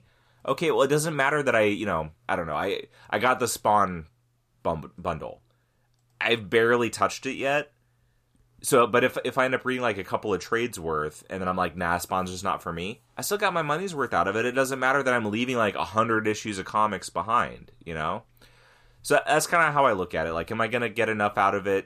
Okay, well, it doesn't matter that I, you know, I don't know. I I got the spawn bum- bundle. I've barely touched it yet. So, but if if I end up reading like a couple of trades worth, and then I'm like, nah, spawns just not for me. I still got my money's worth out of it. It doesn't matter that I'm leaving like a hundred issues of comics behind, you know. So that's kind of how I look at it. Like, am I going to get enough out of it